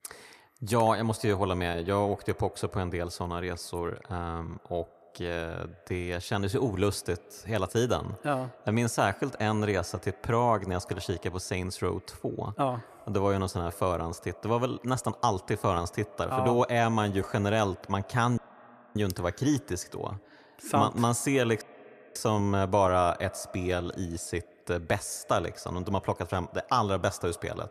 Ja, jag måste ju hålla med. Jag åkte ju också på en del sådana resor. Um, och det kändes ju olustigt hela tiden. Ja. Jag minns särskilt en resa till Prag när jag skulle kika på Saints Row 2. Ja. Det var ju någon sån här Det var väl nästan alltid föranstittar, ja. för då är man ju generellt, man kan ju inte vara kritisk då. Man, man ser liksom bara ett spel i sitt bästa, liksom. De har plockat fram det allra bästa ur